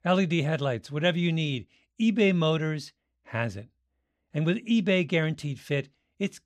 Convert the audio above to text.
LED headlights, whatever you need, eBay Motors has it. And with eBay Guaranteed Fit, it's